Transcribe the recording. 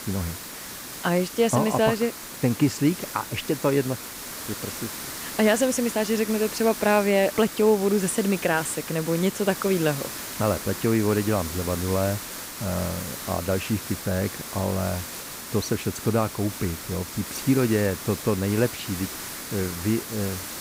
nohy. A ještě jsem myslela, že... ten kyslík a ještě to jedno... Vyprsit. A já jsem si myslela, že řeknete třeba právě pleťovou vodu ze sedmi krásek nebo něco takového. Ale pleťový vody dělám z levadule a dalších kytek, ale to se všechno dá koupit. Jo? V té přírodě je toto to nejlepší. Teď vy,